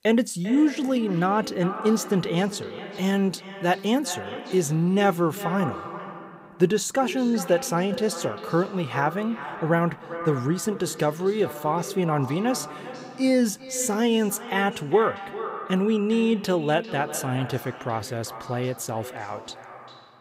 And it's usually not an instant answer, and that answer is never final. The discussions that scientists are currently having around the recent discovery of phosphine on Venus is science at work, and we need to let that scientific process play itself out.